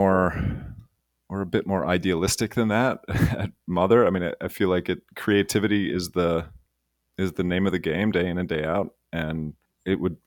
we're a bit more idealistic than that at mother i mean i feel like it creativity is the is the name of the game day in and day out, and it would